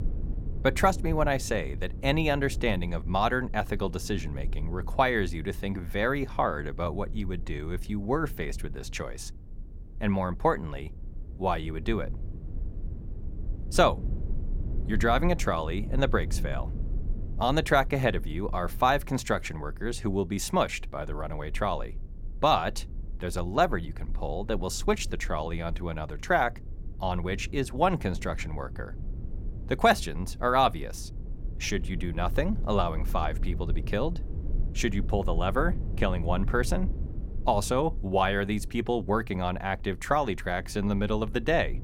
But trust me when I say that any understanding of modern ethical decision making requires you to think very hard about what you would do if you were faced with this choice. And more importantly, why you would do it. So, you're driving a trolley and the brakes fail. On the track ahead of you are five construction workers who will be smushed by the runaway trolley. But, there's a lever you can pull that will switch the trolley onto another track, on which is one construction worker. The questions are obvious. Should you do nothing, allowing five people to be killed? Should you pull the lever, killing one person? Also, why are these people working on active trolley tracks in the middle of the day?